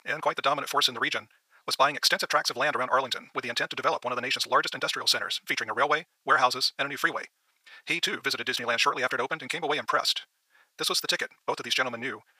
and quite the dominant force in the region, was buying extensive tracts of land around Arlington with the intent to develop one of the nation's largest industrial centers, featuring a railway, warehouses, and a new freeway. He, too, visited Disneyland shortly after it opened and came away impressed. This was the ticket, both of these gentlemen knew,